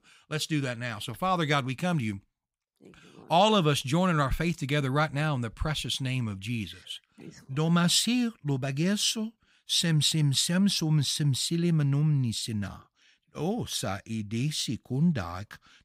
let's do that now. So Father God, we come to you. Thank you, Lord. all of us joining our faith together right now in the precious name of jesus. domasir lobageso semsimsimsimsilmanumnisina o sahiydi sikundak